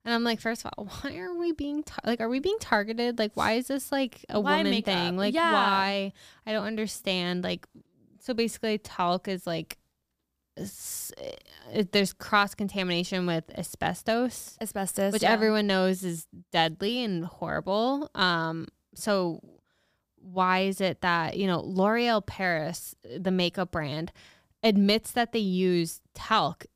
And I'm like, first of all, why are we being, tar- like, are we being targeted? Like, why is this like a why woman makeup? thing? Like, yeah. why? I don't understand. Like, so basically, talc is like, there's cross contamination with asbestos asbestos which yeah. everyone knows is deadly and horrible um, so why is it that you know L'Oreal Paris the makeup brand admits that they use talc